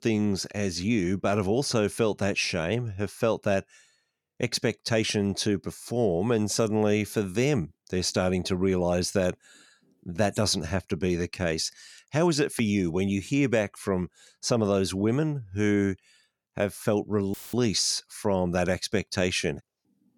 things as you, but have also felt that shame, have felt that expectation to perform. And suddenly for them, they're starting to realize that that doesn't have to be the case. How is it for you when you hear back from some of those women who have felt release from that expectation?